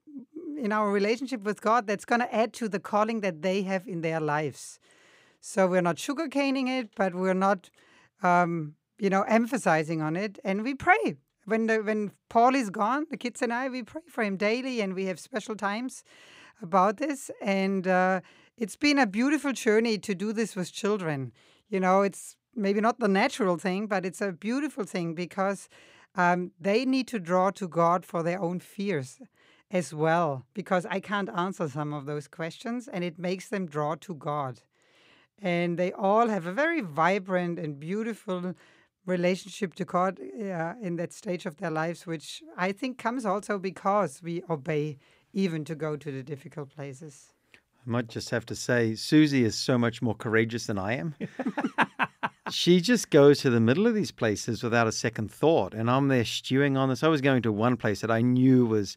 in our relationship with God, that's going to add to the calling that they have in their lives. So we're not sugar caning it, but we're not, um, you know, emphasizing on it. And we pray. When, the, when Paul is gone, the kids and I, we pray for him daily and we have special times about this. And uh, it's been a beautiful journey to do this with children. You know, it's, Maybe not the natural thing, but it's a beautiful thing because um, they need to draw to God for their own fears as well. Because I can't answer some of those questions, and it makes them draw to God. And they all have a very vibrant and beautiful relationship to God uh, in that stage of their lives, which I think comes also because we obey, even to go to the difficult places. Might just have to say, Susie is so much more courageous than I am. she just goes to the middle of these places without a second thought. And I'm there stewing on this. I was going to one place that I knew was